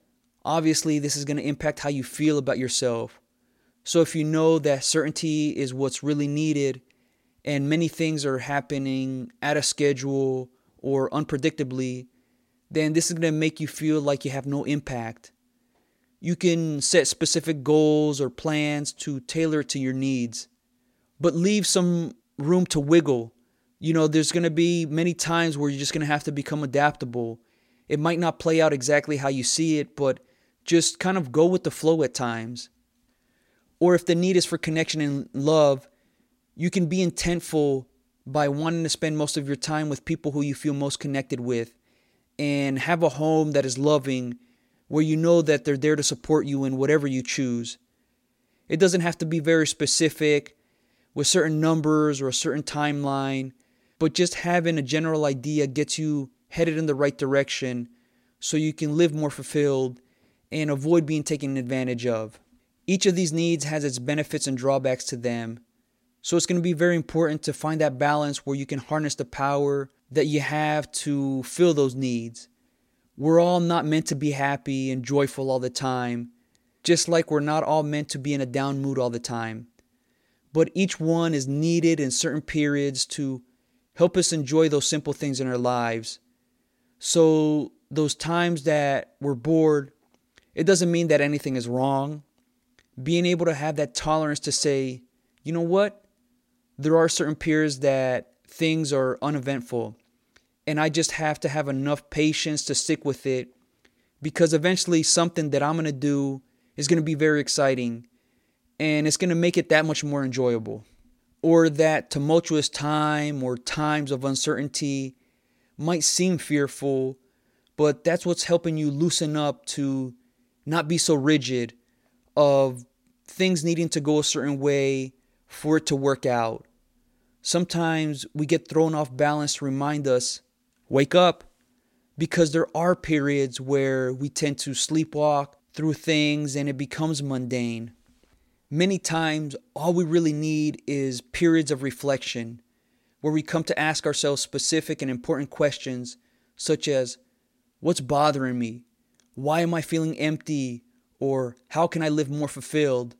obviously this is gonna impact how you feel about yourself. So if you know that certainty is what's really needed and many things are happening at a schedule or unpredictably then this is going to make you feel like you have no impact. You can set specific goals or plans to tailor it to your needs but leave some room to wiggle. You know there's going to be many times where you're just going to have to become adaptable. It might not play out exactly how you see it but just kind of go with the flow at times. Or if the need is for connection and love, you can be intentful by wanting to spend most of your time with people who you feel most connected with and have a home that is loving where you know that they're there to support you in whatever you choose. It doesn't have to be very specific with certain numbers or a certain timeline, but just having a general idea gets you headed in the right direction so you can live more fulfilled and avoid being taken advantage of. Each of these needs has its benefits and drawbacks to them. So it's gonna be very important to find that balance where you can harness the power that you have to fill those needs. We're all not meant to be happy and joyful all the time, just like we're not all meant to be in a down mood all the time. But each one is needed in certain periods to help us enjoy those simple things in our lives. So, those times that we're bored, it doesn't mean that anything is wrong. Being able to have that tolerance to say, you know what, there are certain periods that things are uneventful, and I just have to have enough patience to stick with it because eventually something that I'm gonna do is gonna be very exciting and it's gonna make it that much more enjoyable. Or that tumultuous time or times of uncertainty might seem fearful, but that's what's helping you loosen up to not be so rigid. Of things needing to go a certain way for it to work out. Sometimes we get thrown off balance to remind us, wake up, because there are periods where we tend to sleepwalk through things and it becomes mundane. Many times, all we really need is periods of reflection where we come to ask ourselves specific and important questions, such as, What's bothering me? Why am I feeling empty? Or, how can I live more fulfilled?